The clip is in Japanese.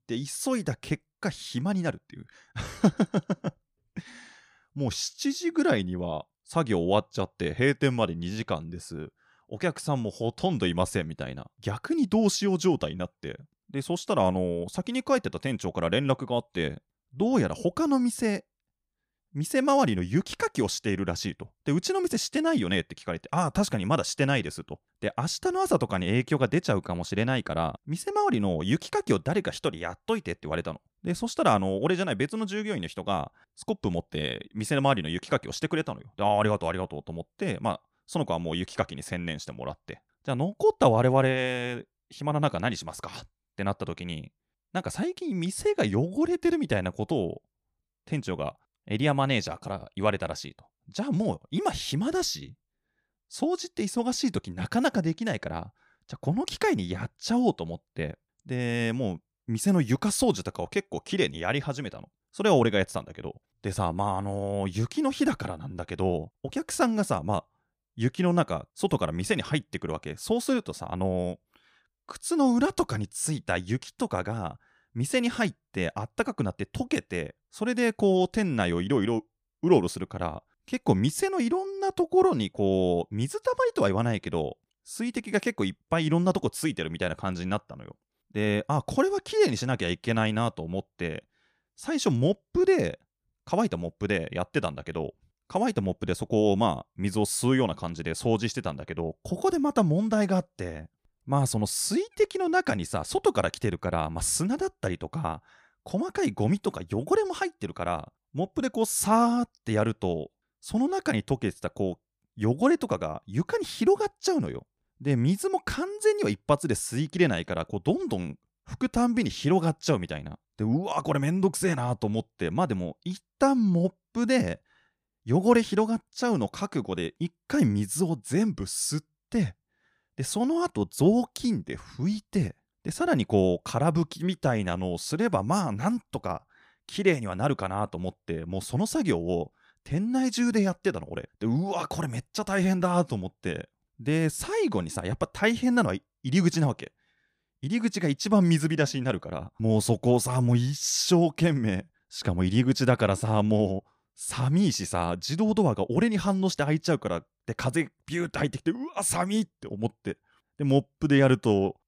て、急いだ結果、暇になるっていう。もう7時ぐらいには作業終わっちゃって、閉店まで2時間です。お客さんもほとんどいませんみたいな。逆にどうしよう状態になって。で、そしたら、あのー、先に帰ってた店長から連絡があって、どうやら他の店、店周りの雪かきをしているらしいと。で、うちの店してないよねって聞かれて、ああ、確かにまだしてないですと。で、明日の朝とかに影響が出ちゃうかもしれないから、店周りの雪かきを誰か一人やっといてって言われたの。で、そしたら、あの、俺じゃない、別の従業員の人が、スコップ持って、店周りの雪かきをしてくれたのよ。でああ、ありがとう、ありがとうと思って、まあ、その子はもう雪かきに専念してもらって。じゃあ、残った我々、暇の中何しますかってなった時に、なんか最近店が汚れてるみたいなことを店長がエリアマネージャーから言われたらしいと。じゃあもう今暇だし、掃除って忙しいときなかなかできないから、じゃあこの機会にやっちゃおうと思って、でもう店の床掃除とかを結構綺麗にやり始めたの。それは俺がやってたんだけど。でさ、まああのー、雪の日だからなんだけど、お客さんがさ、まあ雪の中、外から店に入ってくるわけ。そうするとさ、あのー。靴の裏とかについた雪とかが、店に入って、あったかくなって、溶けて、それでこう、店内をいろいろうろうろするから、結構、店のいろんなところに、こう、水たまりとは言わないけど、水滴が結構いっぱいいろんなとこついてるみたいな感じになったのよ。で、あ、これはきれいにしなきゃいけないなと思って、最初、モップで、乾いたモップでやってたんだけど、乾いたモップでそこを、まあ、水を吸うような感じで掃除してたんだけど、ここでまた問題があって、まあその水滴の中にさ外から来てるから、まあ、砂だったりとか細かいゴミとか汚れも入ってるからモップでこうサーってやるとその中に溶けてたこう汚れとかが床に広がっちゃうのよ。で水も完全には一発で吸いきれないからこうどんどん拭くたんびに広がっちゃうみたいな。でうわーこれめんどくせえーなーと思ってまあでも一旦モップで汚れ広がっちゃうの覚悟で一回水を全部吸って。で、その後、雑巾で拭いて、で、さらにこう、か拭きみたいなのをすれば、まあ、なんとか、綺麗にはなるかなと思って、もうその作業を、店内中でやってたの、俺。で、うわ、これめっちゃ大変だ、と思って。で、最後にさ、やっぱ大変なのは、入り口なわけ。入り口が一番水浸しになるから、もうそこをさ、もう一生懸命、しかも入り口だからさ、もう、寒いしさ、自動ドアが俺に反応して開いちゃうからで風ビューって入ってきて、うわ、寒いって思って。で、モップでやると